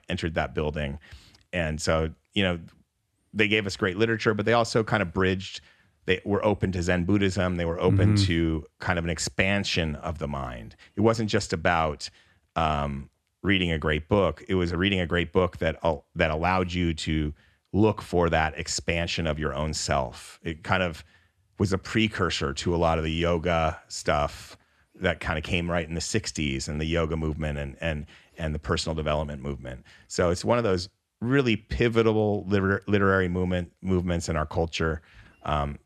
entered that building. And so, you know, they gave us great literature, but they also kind of bridged. They were open to Zen Buddhism. They were open Mm -hmm. to kind of an expansion of the mind. It wasn't just about um, reading a great book. It was reading a great book that that allowed you to look for that expansion of your own self. It kind of was a precursor to a lot of the yoga stuff that kind of came right in the sixties and the yoga movement and and and the personal development movement. So it's one of those really pivotal literary movement, movements in our culture. Um,